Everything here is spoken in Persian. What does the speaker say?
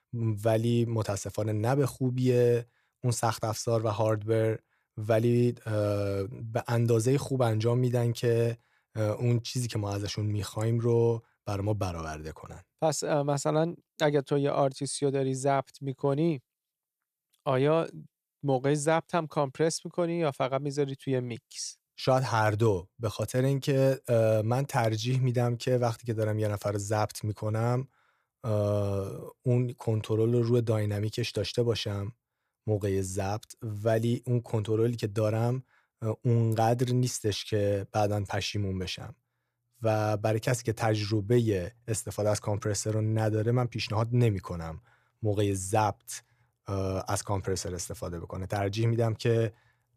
ولی متاسفانه نه به خوبی اون سخت افزار و هاردور ولی به اندازه خوب انجام میدن که اون چیزی که ما ازشون میخوایم رو بر ما برآورده کنن پس مثلا اگر تو یه آرتیسیو داری زبط میکنی آیا موقع زبط هم کامپرس میکنی یا فقط میذاری توی میکس شاید هر دو به خاطر اینکه من ترجیح میدم که وقتی که دارم یه نفر رو میکنم اون کنترل رو روی داینامیکش داشته باشم موقع ضبط ولی اون کنترلی که دارم اونقدر نیستش که بعدا پشیمون بشم و برای کسی که تجربه استفاده از کامپرسر رو نداره من پیشنهاد نمی کنم موقع ضبط از کامپرسر استفاده بکنه ترجیح میدم